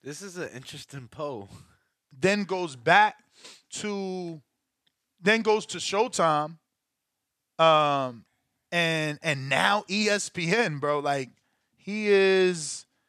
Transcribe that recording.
This is an interesting poll. then goes back to, then goes to Showtime. Um. And and now ESPN, bro. Like he is